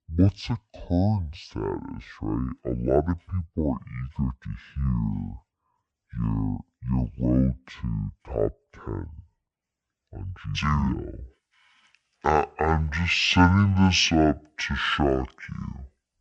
what's the current status, right? A lot of people are eager to hear your your road to top 10 on GPL. Dude. I'm just setting this up to shock you.